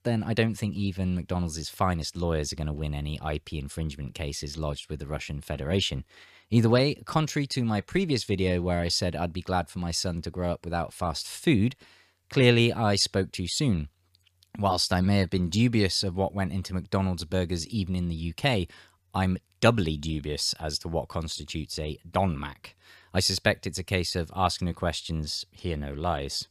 then I don't think even McDonald's' finest lawyers are going to win any IP infringement cases lodged with the Russian Federation. Either way, contrary to my previous video where I said I'd be glad for my son to grow up without fast food, clearly I spoke too soon. Whilst I may have been dubious of what went into McDonald's burgers even in the UK, I'm doubly dubious as to what constitutes a Don Mac. I suspect it's a case of asking no questions, hear no lies.